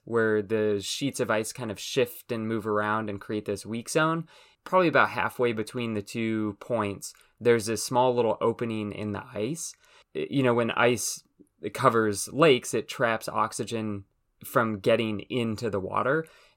where the sheets of ice kind of shift and move around and create this weak zone. Probably about halfway between the two points, there's this small little opening in the ice. You know, when ice covers lakes, it traps oxygen from getting into the water.